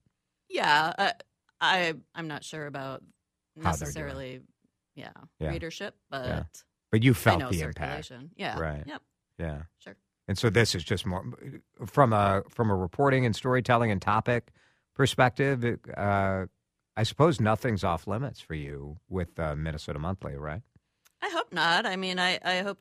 Yeah, uh, I I'm not sure about necessarily, yeah, yeah, readership, but yeah. but you felt know the impact, yeah, right, yep, yeah. yeah, sure. And so this is just more from a from a reporting and storytelling and topic perspective. Uh, I suppose nothing's off limits for you with uh, Minnesota Monthly, right? I hope not. I mean, I, I